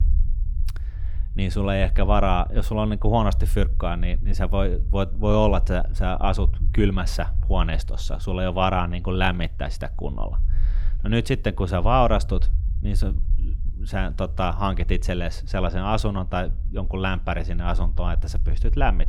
niin sulla ei ehkä varaa, jos sulla on niinku huonosti fyrkkaa, niin, niin se voi, voi, voi, olla, että sä, sä, asut kylmässä huoneistossa, sulla ei ole varaa niinku lämmittää sitä kunnolla. No nyt sitten, kun sä vaurastut, niin sä, tota, hankit sellaisen asunnon tai jonkun lämpäri sinne asuntoon, että sä pystyt